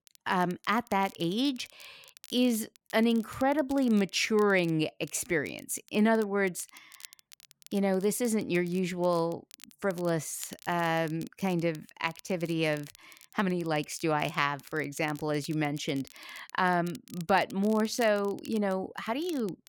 at that age is an incredibly maturing experience in other words you know this isn't your usual frivolous um, kind of activity of how many likes do i have for example as you mentioned um, but more so you know how do you